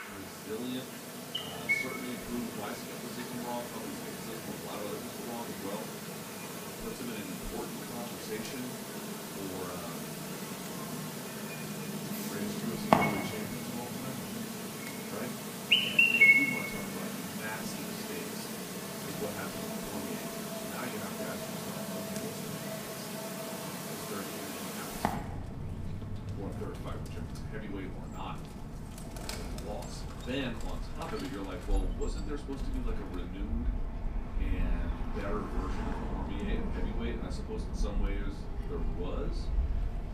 Resilient uh, certainly proved my skepticism wrong. Probably the skepticism of a lot of other people wrong as well. Puts him in an important conversation for um, greatest UFC heavyweight champions of all time, right? And man, you want to talk about massive stakes with what happened with Cormier here. So now you have to ask yourself: Okay, let's think about this. Is there even any appetite for a third fight with Jones, heavyweight or not? Because of the loss, then on top of it, you're like, well, wasn't there supposed to be like a renewed and better version of Cormier at heavyweight? And I suppose in some ways there was,